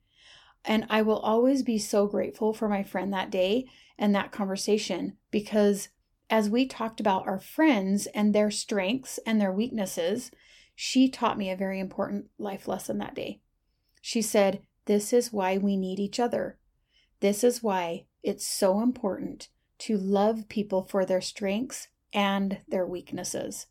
And I will always be so grateful for my friend that day and that conversation because as we talked about our friends and their strengths and their weaknesses, she taught me a very important life lesson that day. She said, "This is why we need each other. This is why it's so important to love people for their strengths and their weaknesses."